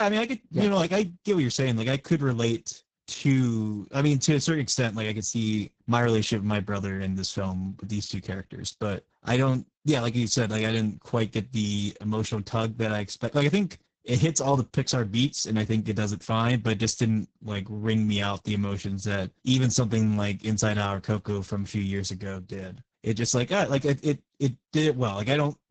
i mean i could yeah. you know like i get what you're saying like i could relate to i mean to a certain extent like i could see my relationship with my brother in this film with these two characters but i don't yeah like you said like i didn't quite get the emotional tug that i expect like i think it hits all the pixar beats and i think it does it fine but it just didn't like ring me out the emotions that even something like inside our coco from a few years ago did it just like i uh, like it, it it did it well like i don't